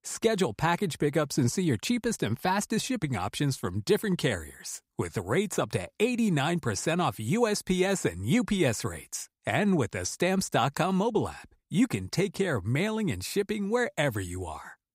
Schedule package pickups and see your cheapest and fastest shipping options from different carriers. With rates up to 89% off USPS and UPS rates. And with the Stamps.com mobile app, you can take care of mailing and shipping wherever you are.